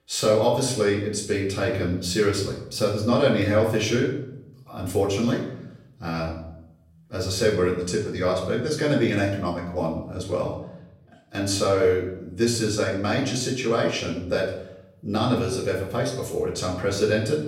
So, obviously, it's been taken seriously. So, there's not only a health issue, unfortunately, uh, as I said, we're at the tip of the iceberg, there's going to be an economic one as well. And so, this is a major situation that none of us have ever faced before. It's unprecedented.